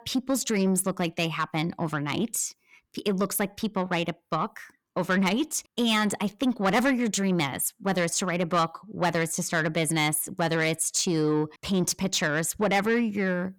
people's dreams look like they happen overnight. It looks like people write a book. Overnight. And I think whatever your dream is, whether it's to write a book, whether it's to start a business, whether it's to paint pictures, whatever your